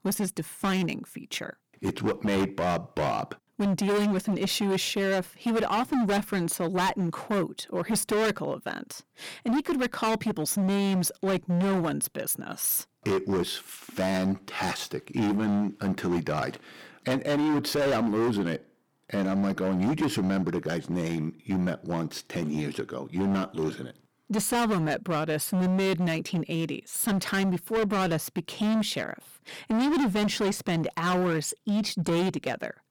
was his defining feature. It's what made Bob, Bob. When dealing with an issue as sheriff, he would often reference a Latin quote or historical event. And he could recall people's names like no one's business. It was fantastic, even until he died. And, and he would say, I'm losing it. And I'm like, oh, and you just remembered a guy's name you met once 10 years ago. You're not losing it. DeSalvo met Broadus in the mid 1980s, some time before Broadus became sheriff, and they would eventually spend hours each day together,